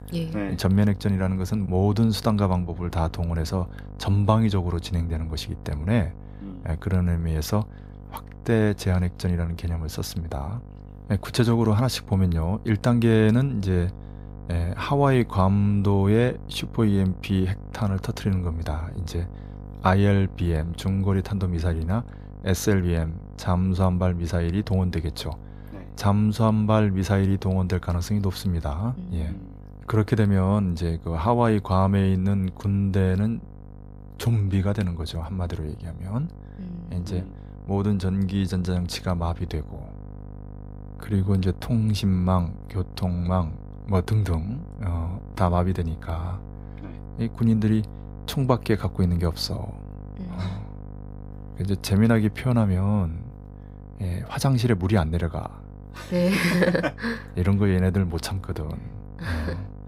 예. 전면 핵전이라는 것은 모든 수단과 방법을 다 동원해서 전방위적으로 진행되는 것이기 때문에 음. 예, 그런 의미에서. 대 제한핵전이라는 개념을 썼습니다. 네, 구체적으로 하나씩 보면요, 1 단계는 이제 에, 하와이 괌도에 슈퍼EMP 핵탄을 터트리는 겁니다. 이제 ILBM 중거리 탄도미사일이나 SLBM 잠수함발 미사일이 동원되겠죠. 네. 잠수함발 미사일이 동원될 가능성이 높습니다. 음. 예. 그렇게 되면 이제 그 하와이 괌에 있는 군대는 좀비가 되는 거죠 한마디로 얘기하면 음. 이제 모든 전기 전자장치가 마비되고 그리고 이제 통신망, 교통망 뭐 등등 어, 다 마비되니까 네. 이 군인들이 총밖에 갖고 있는 게 없어. 네. 어, 이제 재미나게 표현하면 예, 화장실에 물이 안 내려가. 네. 이런 거 얘네들 못 참거든. 네.